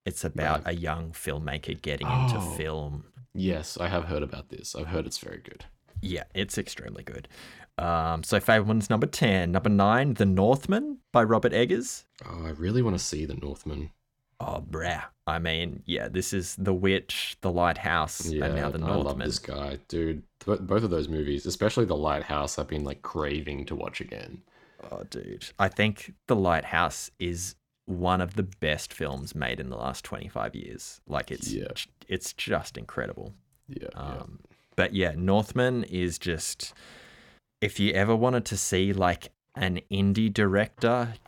It's about right. a young filmmaker getting oh, into film. Yes, I have heard about this. I've heard it's very good. Yeah, it's extremely good. Um, so, favorite ones number ten, number nine, The Northman by Robert Eggers. Oh, I really want to see The Northman. Oh bruh. I mean, yeah, this is the Witch, The Lighthouse yeah, and now The Northman. I love this guy, dude, both of those movies, especially The Lighthouse I've been like craving to watch again. Oh dude. I think The Lighthouse is one of the best films made in the last 25 years. Like it's yeah. it's just incredible. Yeah, um, yeah. but yeah, Northman is just if you ever wanted to see like an indie director